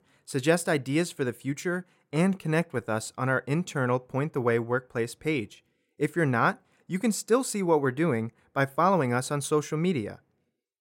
suggest ideas for the future and connect with us on our internal point the way workplace page if you're not you can still see what we're doing by following us on social media